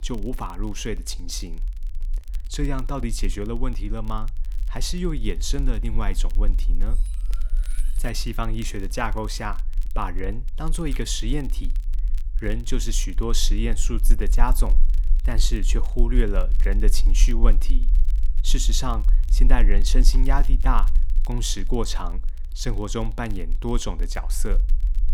就无法入睡的情形。这样到底解决了问题了吗？还是又衍生了另外一种问题呢？在西方医学的架构下，把人当做一个实验体。人就是许多实验数字的家总，但是却忽略了人的情绪问题。事实上，现代人身心压力大，工时过长，生活中扮演多种的角色